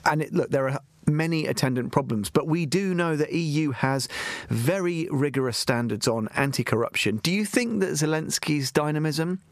And it, look, there are many attendant problems, but we do know that EU has very rigorous standards on anti-corruption. Do you think that Zelensky's dynamism...